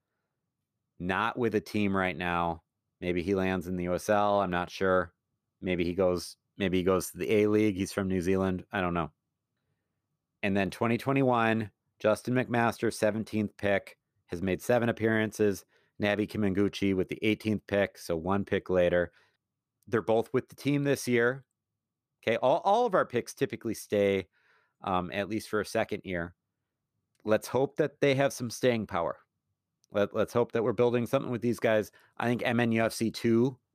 not with a team right now maybe he lands in the usl i'm not sure maybe he goes Maybe he goes to the A-League. He's from New Zealand. I don't know. And then 2021, Justin McMaster, 17th pick, has made seven appearances. Navi Kimenguchi with the 18th pick, so one pick later. They're both with the team this year. Okay, all, all of our picks typically stay um, at least for a second year. Let's hope that they have some staying power. Let, let's hope that we're building something with these guys. I think MNUFC2